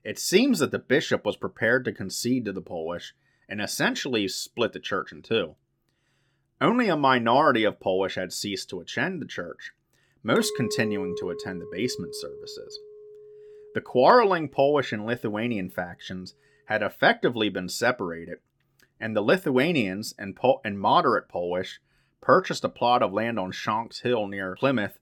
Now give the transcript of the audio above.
It seems that the bishop was prepared to concede to the Polish and essentially split the church in two. Only a minority of Polish had ceased to attend the church, most continuing to attend the basement services. The quarreling Polish and Lithuanian factions had effectively been separated. And the Lithuanians and, Pol- and moderate Polish purchased a plot of land on Shanks Hill near Plymouth